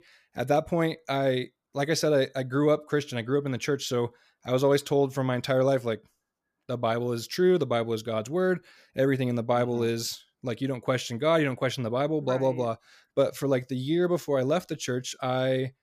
At that point, I, like I said, I, I grew up Christian, I grew up in the church. So I was always told for my entire life, like, the Bible is true, the Bible is God's word, everything in the Bible mm-hmm. is like you don't question God, you don't question the Bible, blah right. blah blah. But for like the year before I left the church, I